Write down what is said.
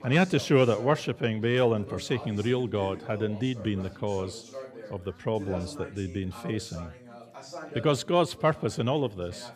And he had to show that worshipping Baal and forsaking the real God had indeed been the cause of the problems that they'd been facing. Because God's purpose in all of this.